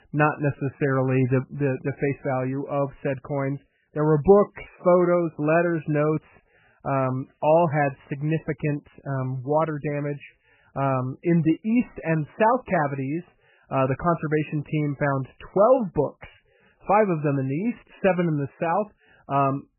not necessarily the, the the face value of said coins, there were books, photos, letters, notes, um, all had significant um, water damage. Um, in the east and south cavities, uh, the conservation team found 12 books, five of them in the east, seven in the south. Um,